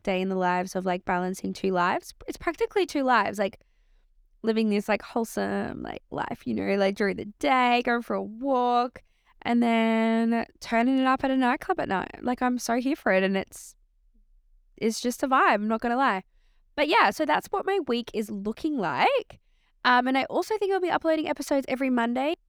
day in the lives of like balancing two lives. It's practically two lives, like living this like wholesome like life, you know, like during the day, going for a walk, and then turning it up at a nightclub at night. Like I'm so here for it and it's is just a vibe. I'm not going to lie. But yeah, so that's what my week is looking like. Um, and I also think I'll be uploading episodes every Monday.